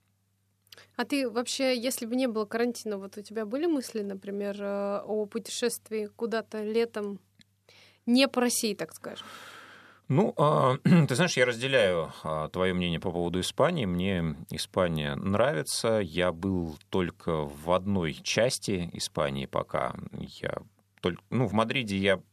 А ты вообще, если бы не было карантина, вот у тебя были мысли, например, о путешествии куда-то летом не по России, так скажем? Ну, ты знаешь, я разделяю твое мнение по поводу Испании. Мне Испания нравится. Я был только в одной части Испании пока. Я только... Ну, в Мадриде я